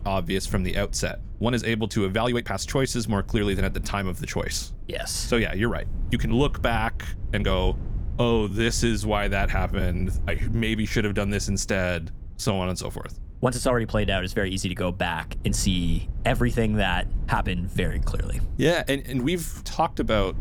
obvious from the outset. One is able to evaluate past choices more clearly than at the time of the choice. Yes. So, yeah, you're right. You can look back and go, oh, this is why that happened. I maybe should have done this instead. So on and so forth. Once it's already played out, it's very easy to go back and see everything that happened very clearly. Yeah. And, and we've talked about